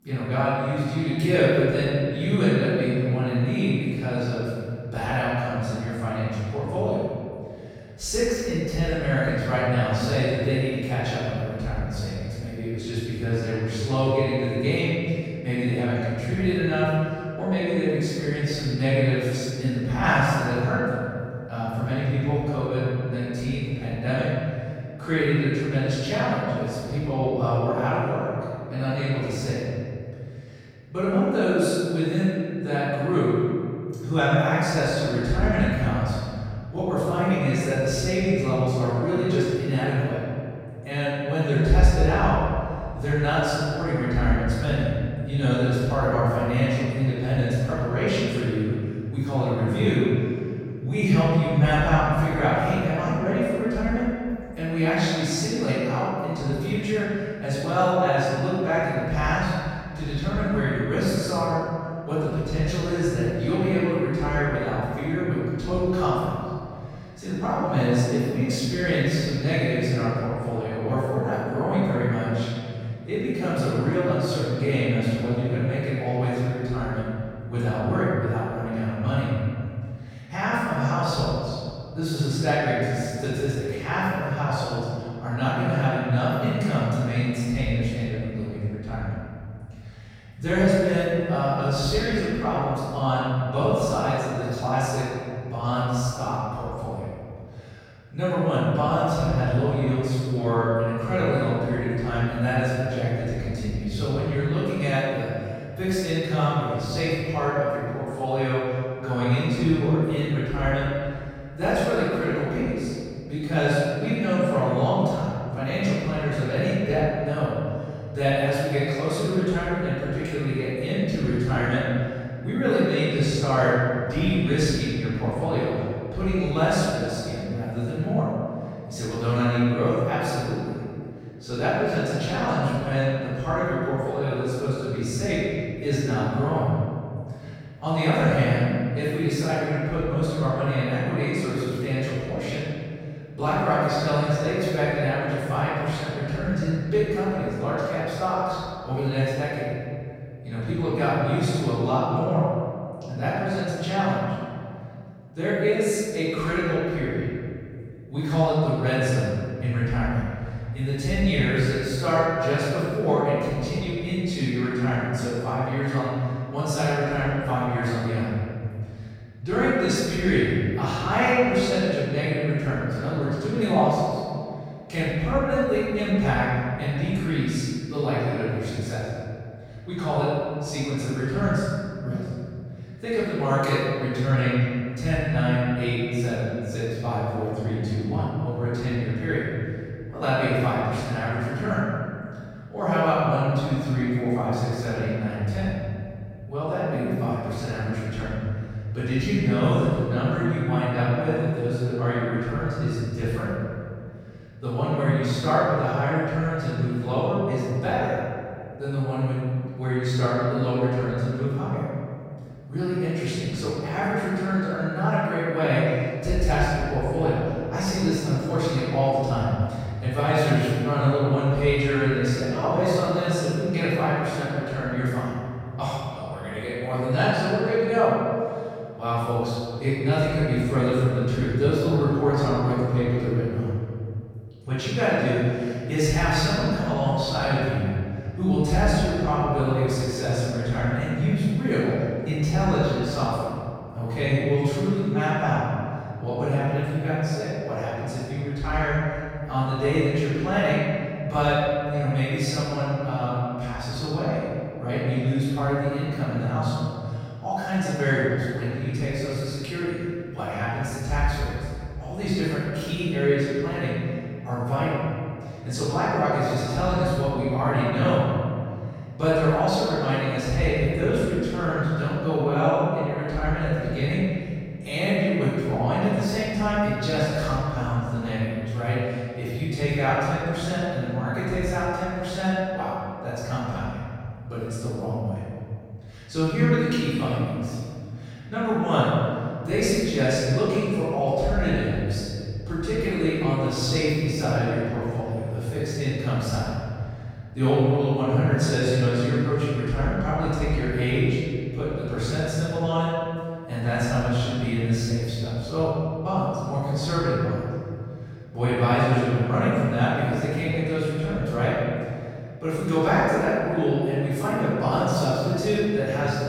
you know God used you to give, but then you ended up being the one in need because of bad outcomes in your financial portfolio. Six in 10 Americans right now say that they need to catch up on their retirement savings. Maybe it was just because they were slow getting to the game, maybe they haven't contributed enough, or maybe they've experienced some negatives in the past that have hurt them. Uh, for many people, COVID 19, the pandemic, created a tremendous challenge as people uh, were out of work and unable to save. But among those within that group who have access to retirement accounts, what we're finding is that the savings levels are really just inadequate. And when they're tested out, they're not supporting retirement spending. You know, that as part of our financial independence preparation for you, we call it a review. We help you map out and figure out, hey, am I ready for retirement? And we actually simulate out into the future as well as look back in the past to determine where your risks are, what the potential is that you'll be able to retire without fear, with total confidence. See, the problem is if we experience some negatives in our portfolio or if we're not growing very much, it becomes a real uncertain game as to whether you're going to make it all the way through retirement without worry, without running out of money. Half of households, this is a staggering statistic, half of households are not going to have enough income to maintain their standard of living in retirement. There has been a, a series of problems on both sides of the classic bond stock portfolio. Number one, bonds have had low yields for an incredibly long period of time, and that is projected to continue. So when you're looking at the Fixed income or the safe part of your portfolio going into or in retirement. That's really critical piece because we've known for a long time, financial planners of any depth know that as we get closer to retirement and particularly get into retirement, we really need to start de-risking your portfolio, putting less risk in rather than more. You say, well, don't I need growth? Absolutely. So, that presents a challenge when the part of your portfolio that's supposed to be safe is not growing. On the other hand, if we decide we're going to put most of our money in equities or a substantial portion, BlackRock is telling us they expect an average of 5% returns in big companies, large cap stocks, over the next decade. You know, people have gotten used to a lot more, and that presents a challenge. There is a critical period. We call it the red zone in retirement. In the 10 years that start just before and continue into your retirement. So, five years on one side of retirement, five years on the other. During this period, a high percentage of negative returns, in other words, too many losses, can permanently impact and decrease the likelihood of your success. We call it sequence of returns risk. Think of the market returning 10, 9, 8, 7, 6, 5, 4, 3, 2, 1 over a 10 year period. Well, that'd be a 5% average return. Or how about 1, 2, 3, 4, 5, 6, 7, 8, 9, 10? Well, that'd be a 5% average return. But did you know that the number you wind up with, if those are your returns, is different? The one where you start with the high returns and move lower is better than the one when, where you start with the low returns and move higher really interesting so average returns are not a great way to test your portfolio i see this unfortunately all the time advisors run a little one pager and they say oh based on this if we can get a 5% return you're fine oh well we're going to get more than that so we're good to go wow folks it, nothing could be further from the truth those little reports aren't worth the paper they're written on what you've got to do is have someone come alongside of you who will test your probability of success in retirement and use real intelligent software okay who will truly map out what would happen if you got sick what happens if you retire on the day that you're planning but you know maybe someone um, passes away right and you lose part of the income in the household all kinds of variables when do you take social security what happens to tax rates all these different key areas of planning are vital and so, BlackRock is just telling us what we already know. But they're also reminding us hey, if those returns don't go well in your retirement at the beginning and you're withdrawing at the same time, it just compounds the negatives, right? If you take out 10% and the market takes out 10%, wow, that's compounding, but it's the wrong way. So, here were the key findings. Number one, they suggest looking for alternatives. Particularly on the safety side of your portfolio, the fixed income side. The old rule of 100 says, you know, as you're approaching retirement, probably take your age, put the percent symbol on it, and that's how much should be in the safe stuff. So, bonds, more conservative bonds. Boy, advisors have been running from that because they can't get those returns, right? But if we go back to that rule and we find a bond substitute that has the